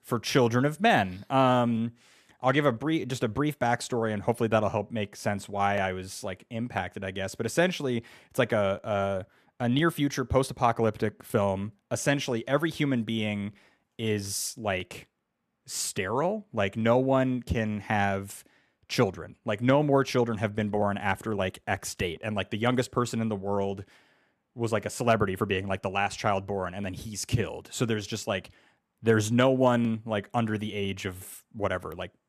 for children of men um, I'll give a brief, just a brief backstory, and hopefully that'll help make sense why I was like impacted. I guess, but essentially, it's like a a, a near future post apocalyptic film. Essentially, every human being is like sterile; like no one can have children. Like no more children have been born after like X date, and like the youngest person in the world was like a celebrity for being like the last child born, and then he's killed. So there's just like there's no one like under the age of whatever like.